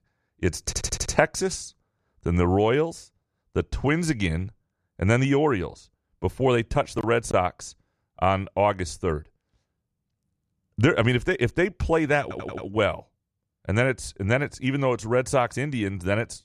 It's Texas, then the Royals, the Twins again, and then the Orioles before they touch the Red Sox on August third. There, I mean, if they if they play that well, and then it's and then it's even though it's Red Sox Indians, then it's